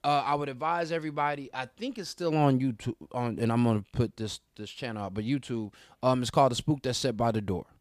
uh, I would advise everybody. I think it's still on YouTube. On and I'm gonna put this this channel out. But YouTube, um, it's called The Spook That's Set by the Door.